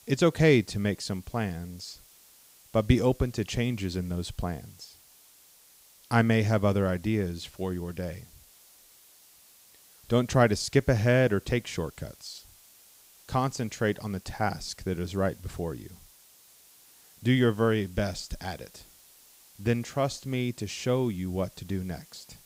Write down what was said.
It's okay to make some plans, but be open to changes in those plans. I may have other ideas for your day. Don't try to skip ahead or take shortcuts. Concentrate on the task that is right before you. Do your very best at it. Then trust me to show you what to do next.